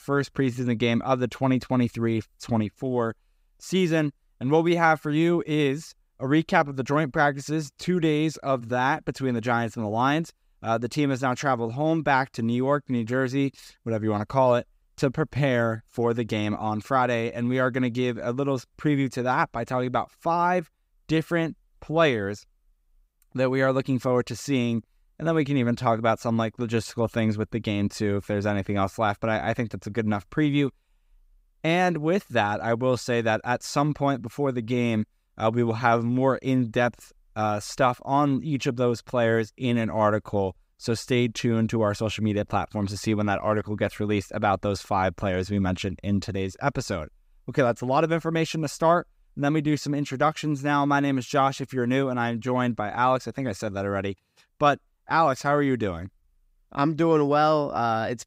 first preseason game of the 2023 24 season. And what we have for you is a recap of the joint practices, two days of that between the Giants and the Lions. Uh, the team has now traveled home back to New York, New Jersey, whatever you want to call it, to prepare for the game on Friday. And we are going to give a little preview to that by talking about five different players that we are looking forward to seeing and then we can even talk about some like logistical things with the game too if there's anything else left but i, I think that's a good enough preview and with that i will say that at some point before the game uh, we will have more in-depth uh, stuff on each of those players in an article so stay tuned to our social media platforms to see when that article gets released about those five players we mentioned in today's episode okay that's a lot of information to start let me do some introductions now my name is josh if you're new and i'm joined by alex i think i said that already but Alex, how are you doing? I'm doing well. Uh, it's